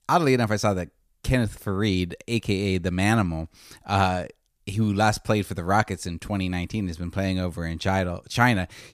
Oddly enough, I saw that Kenneth Farid, aka the manimal, uh who last played for the rockets in 2019 has been playing over in china